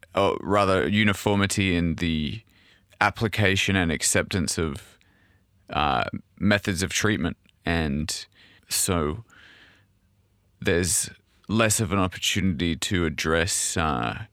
or rather uniformity in the application and acceptance of uh, methods of treatment and so there's less of an opportunity to address uh,